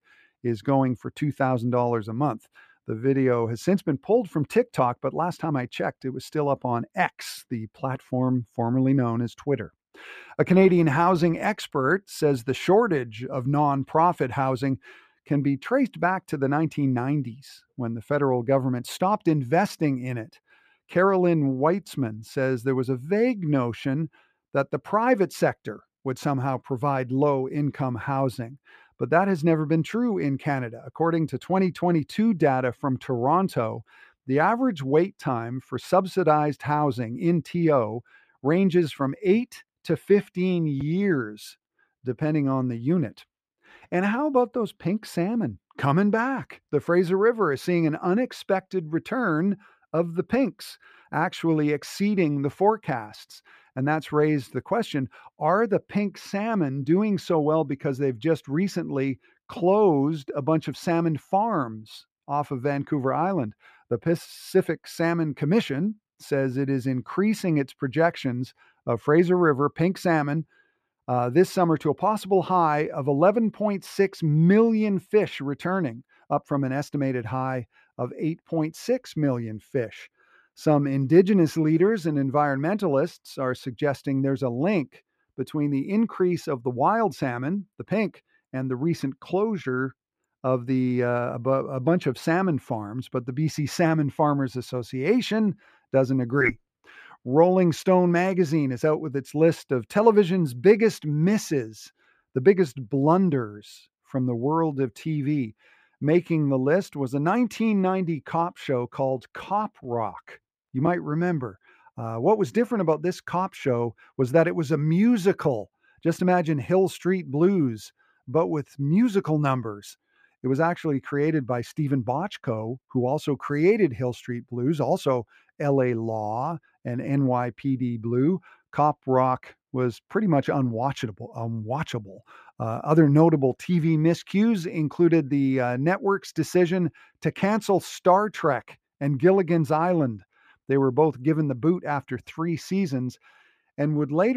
is going for $2,000 a month." The video has since been pulled from TikTok, but last time I checked, it was still up on X, the platform formerly known as Twitter a canadian housing expert says the shortage of non-profit housing can be traced back to the 1990s when the federal government stopped investing in it carolyn weitzman says there was a vague notion that the private sector would somehow provide low-income housing but that has never been true in canada according to 2022 data from toronto the average wait time for subsidized housing in to ranges from eight to 15 years, depending on the unit. And how about those pink salmon coming back? The Fraser River is seeing an unexpected return of the pinks, actually exceeding the forecasts. And that's raised the question are the pink salmon doing so well because they've just recently closed a bunch of salmon farms off of Vancouver Island? The Pacific Salmon Commission. Says it is increasing its projections of Fraser River pink salmon uh, this summer to a possible high of 11.6 million fish returning, up from an estimated high of 8.6 million fish. Some indigenous leaders and environmentalists are suggesting there's a link between the increase of the wild salmon, the pink, and the recent closure. Of the uh, a bunch of salmon farms, but the BC Salmon Farmers Association doesn't agree. Rolling Stone magazine is out with its list of television's biggest misses, the biggest blunders from the world of TV. Making the list was a 1990 cop show called Cop Rock. You might remember. Uh, what was different about this cop show was that it was a musical. Just imagine Hill Street Blues, but with musical numbers. It was actually created by Stephen Botchko, who also created Hill Street Blues, also L.A. Law, and NYPD Blue. Cop Rock was pretty much unwatchable. Unwatchable. Uh, other notable TV miscues included the uh, network's decision to cancel Star Trek and Gilligan's Island. They were both given the boot after three seasons, and would